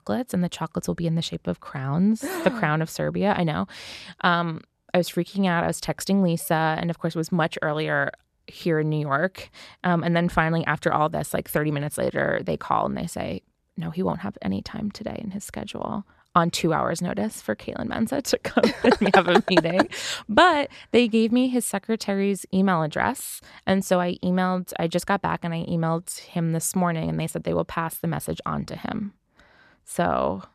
and the chocolates will be in the shape of crowns, the crown of Serbia. I know. Um, I was freaking out. I was texting Lisa. And of course it was much earlier here in New York. Um, and then finally after all this, like 30 minutes later, they call and they say, no, he won't have any time today in his schedule. On two hours' notice for Caitlin Mensa to come and have a meeting, but they gave me his secretary's email address, and so I emailed. I just got back and I emailed him this morning, and they said they will pass the message on to him. So